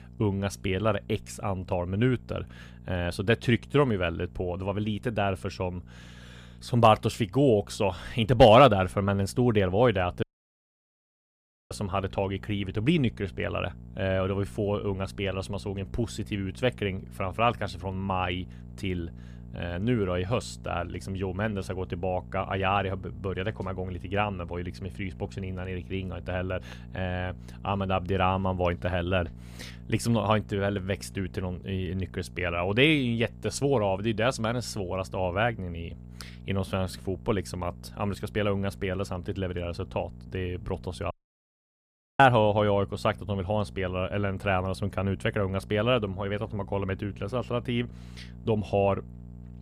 unga spelare x antal minuter. Eh, så det tryckte de ju väldigt på. Det var väl lite därför som, som Bartos fick gå också. Inte bara därför, men en stor del var ju det att det spelare som hade tagit klivet och bli nyckelspelare. Och det var ju få unga spelare som så man såg en positiv utveckling, framförallt kanske från maj till eh, nu då i höst, där liksom Joe Mendes har gått tillbaka. Ayari har b- började komma igång lite grann, men var ju liksom i frysboxen innan Erik Ring och inte heller. Eh, Ahmed Abdirahman var inte heller, liksom har inte heller växt ut till någon i, i nyckelspelare. Och det är en jättesvår av. det är det som är den svåraste avvägningen i Inom svensk fotboll, liksom att ska spela unga spelare samtidigt leverera resultat. Det oss ju alla där har, har ju AIK sagt att de vill ha en spelare eller en tränare som kan utveckla unga spelare. De har ju vetat att de har kollat med ett utländskt alternativ. De har